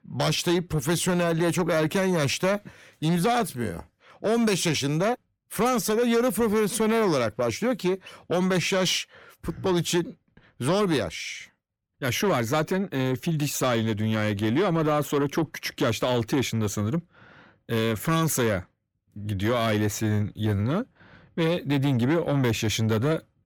Başlayıp profesyonelliğe çok erken yaşta imza atmıyor. 15 yaşında Fransa'da yarı profesyonel olarak başlıyor ki 15 yaş futbol için zor bir yaş. Ya şu var zaten diş sahiline dünyaya geliyor ama daha sonra çok küçük yaşta 6 yaşında sanırım Fransa'ya gidiyor ailesinin yanına ve dediğin gibi 15 yaşında da